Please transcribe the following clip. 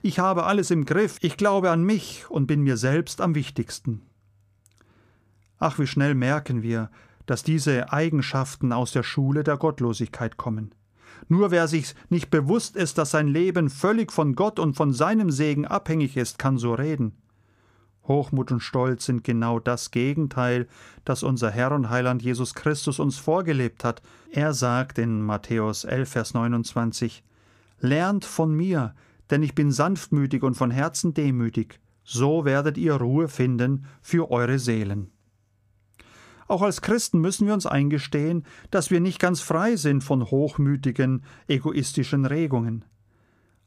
Ich habe alles im Griff, ich glaube an mich und bin mir selbst am wichtigsten. Ach, wie schnell merken wir, dass diese Eigenschaften aus der Schule der Gottlosigkeit kommen. Nur wer sich nicht bewusst ist, dass sein Leben völlig von Gott und von seinem Segen abhängig ist, kann so reden. Hochmut und Stolz sind genau das Gegenteil, das unser Herr und Heiland Jesus Christus uns vorgelebt hat. Er sagt in Matthäus 11, Vers 29, Lernt von mir, denn ich bin sanftmütig und von Herzen demütig. So werdet ihr Ruhe finden für eure Seelen. Auch als Christen müssen wir uns eingestehen, dass wir nicht ganz frei sind von hochmütigen, egoistischen Regungen.